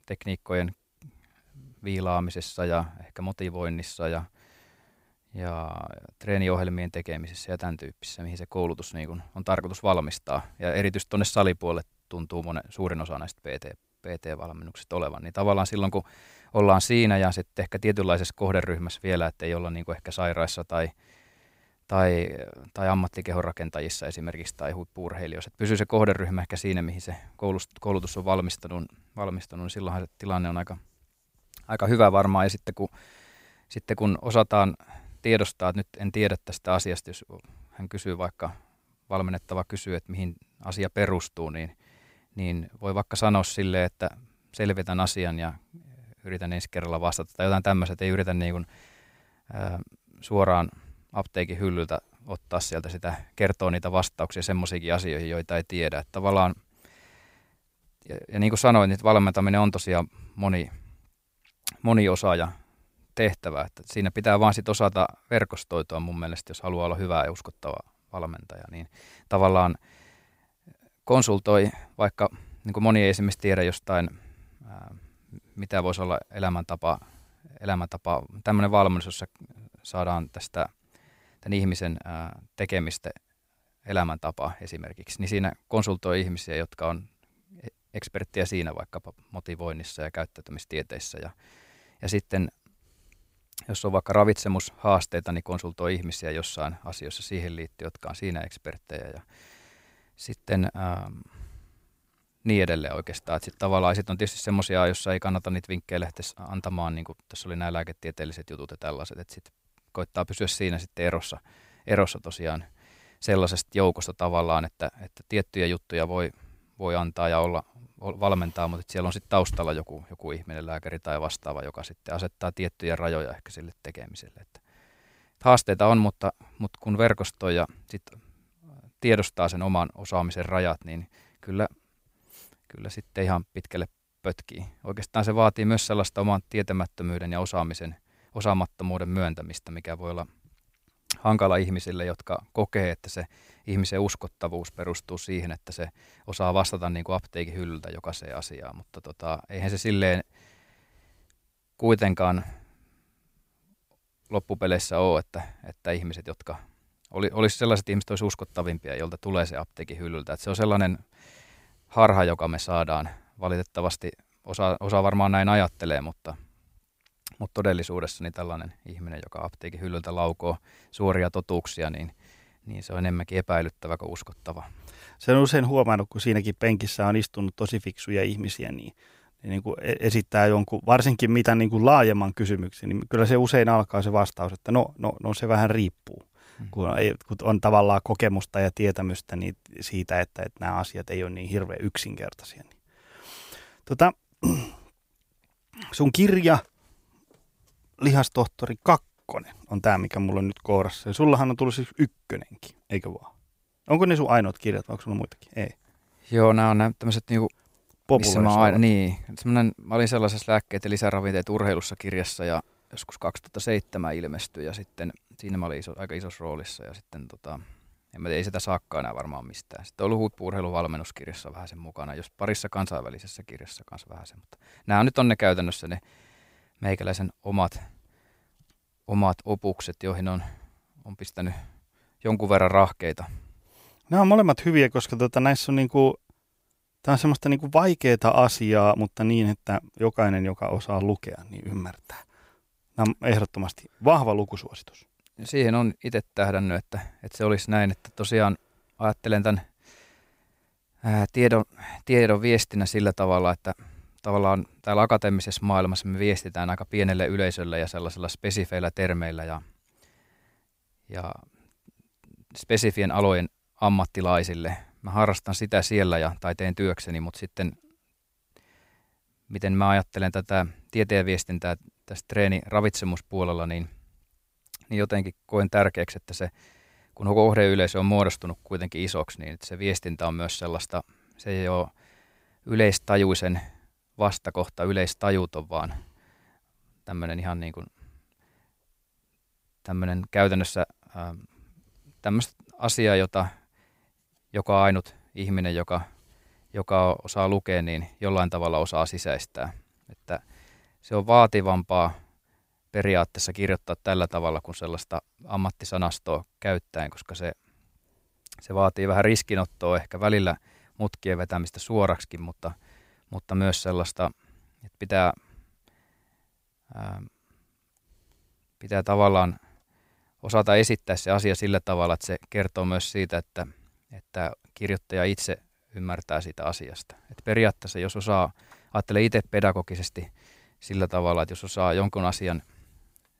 tekniikkojen viilaamisessa ja ehkä motivoinnissa ja, ja treeniohjelmien tekemisessä ja tämän tyyppisessä, mihin se koulutus niin kuin on tarkoitus valmistaa. Ja erityisesti tuonne salipuolelle tuntuu monen, suurin osa näistä PT, PT-valmennuksista olevan. Niin tavallaan silloin kun ollaan siinä ja sitten ehkä tietynlaisessa kohderyhmässä vielä, että ei olla niin kuin ehkä sairaissa tai, tai, tai ammattikehorakentajissa esimerkiksi tai huippuurheilijoissa, että pysyy se kohderyhmä ehkä siinä, mihin se koulutus, koulutus on valmistunut, niin silloinhan se tilanne on aika Aika hyvä varmaan, ja sitten kun, sitten kun osataan tiedostaa, että nyt en tiedä tästä asiasta, jos hän kysyy vaikka, valmennettava kysyy, että mihin asia perustuu, niin, niin voi vaikka sanoa sille, että selvitän asian ja yritän ensi kerralla vastata, tai jotain tämmöistä, että ei yritä niin kuin, ä, suoraan apteekin hyllyltä ottaa sieltä sitä, kertoa niitä vastauksia semmoisiinkin asioihin, joita ei tiedä. Että tavallaan, ja, ja niin kuin sanoin, niin valmentaminen on tosiaan moni, moniosaaja tehtävää. Siinä pitää vaan sit osata verkostoitua mun mielestä, jos haluaa olla hyvä ja uskottava valmentaja, niin tavallaan konsultoi vaikka, niin moni ei esimerkiksi tiedä jostain, mitä voisi olla elämäntapa, elämäntapa tämmöinen valmennus, jossa saadaan tästä tämän ihmisen tekemistä elämäntapa esimerkiksi, niin siinä konsultoi ihmisiä, jotka on eksperttiä siinä vaikkapa motivoinnissa ja käyttäytymistieteissä ja ja sitten, jos on vaikka ravitsemushaasteita, niin konsultoi ihmisiä jossain asioissa siihen liittyen, jotka on siinä eksperttejä. Ja sitten ähm, niin edelleen oikeastaan. Sitten sit on tietysti semmoisia, joissa ei kannata niitä vinkkejä lähteä antamaan, niin kuin tässä oli nämä lääketieteelliset jutut ja tällaiset. Että sitten koittaa pysyä siinä sitten erossa, erossa tosiaan sellaisesta joukosta tavallaan, että, että tiettyjä juttuja voi, voi antaa ja olla valmentaa, mutta siellä on sitten taustalla joku, joku ihminen, lääkäri tai vastaava, joka sitten asettaa tiettyjä rajoja ehkä sille tekemiselle. Että, että haasteita on, mutta, mutta kun verkostoja tiedostaa sen oman osaamisen rajat, niin kyllä, kyllä sitten ihan pitkälle pötkii. Oikeastaan se vaatii myös sellaista oman tietämättömyyden ja osaamisen, osaamattomuuden myöntämistä, mikä voi olla hankala ihmisille, jotka kokee, että se ihmisen uskottavuus perustuu siihen, että se osaa vastata niin kuin apteekin hyllyltä jokaiseen asiaan. Mutta tota, eihän se silleen kuitenkaan loppupeleissä ole, että, että ihmiset, jotka oli, olisi sellaiset ihmiset, olisivat uskottavimpia, joilta tulee se apteekin hyllyltä. Että se on sellainen harha, joka me saadaan. Valitettavasti osa, osa varmaan näin ajattelee, mutta... mutta todellisuudessa niin tällainen ihminen, joka apteekin hyllyltä laukoo suoria totuuksia, niin niin se on enemmänkin epäilyttävä kuin uskottava. Se on usein huomannut, kun siinäkin penkissä on istunut tosi fiksuja ihmisiä, niin, niin esittää esittää varsinkin mitä niin laajemman kysymyksiä, niin kyllä se usein alkaa se vastaus, että no, no, no se vähän riippuu. Mm-hmm. Kun, on, kun on tavallaan kokemusta ja tietämystä niin siitä, että, että nämä asiat ei ole niin hirveän yksinkertaisia. Niin. Tuota, sun kirja, Lihastohtori 2, on tämä, mikä mulla on nyt kohdassa. Ja sullahan on tullut siis ykkönenkin, eikö vaan? Onko ne sun ainoat kirjat, vai onko sulla muitakin? Ei. Joo, nämä on nämä, tämmöiset niinku... Missä mä, aina, niin, mä olin sellaisessa lääkkeet lisäravinteet urheilussa kirjassa ja joskus 2007 ilmestyi ja sitten siinä mä olin iso, aika isossa roolissa ja sitten tota, en mä tiedä, ei sitä saakka enää varmaan mistään. Sitten on ollut huippu valmennuskirjassa vähän sen mukana, jos parissa kansainvälisessä kirjassa kanssa vähän sen, mutta nämä on nyt on ne käytännössä ne meikäläisen omat omat opukset, joihin on, on, pistänyt jonkun verran rahkeita. Nämä on molemmat hyviä, koska tota, näissä on, niinku, niinku vaikeaa asiaa, mutta niin, että jokainen, joka osaa lukea, niin ymmärtää. Nämä on ehdottomasti vahva lukusuositus. Ja siihen on itse tähdännyt, että, että, se olisi näin, että tosiaan ajattelen tämän ää, tiedon, tiedon viestinä sillä tavalla, että, tavallaan täällä akateemisessa maailmassa me viestitään aika pienelle yleisölle ja sellaisilla spesifeillä termeillä ja, ja, spesifien alojen ammattilaisille. Mä harrastan sitä siellä ja, tai teen työkseni, mutta sitten miten mä ajattelen tätä tieteen viestintää tässä treeni ravitsemuspuolella, niin, niin jotenkin koen tärkeäksi, että se, kun koko ohdeyleisö on muodostunut kuitenkin isoksi, niin se viestintä on myös sellaista, se ei ole yleistajuisen vastakohta yleistajuuto, vaan tämmöinen ihan niin kuin tämmöinen käytännössä tämmöistä asiaa, jota joka ainut ihminen, joka, joka, osaa lukea, niin jollain tavalla osaa sisäistää. Että se on vaativampaa periaatteessa kirjoittaa tällä tavalla kuin sellaista ammattisanastoa käyttäen, koska se, se vaatii vähän riskinottoa, ehkä välillä mutkien vetämistä suoraksikin, mutta mutta myös sellaista, että pitää, ää, pitää tavallaan osata esittää se asia sillä tavalla, että se kertoo myös siitä, että, että kirjoittaja itse ymmärtää sitä asiasta. Että periaatteessa jos osaa attele itse pedagogisesti sillä tavalla, että jos osaa jonkun asian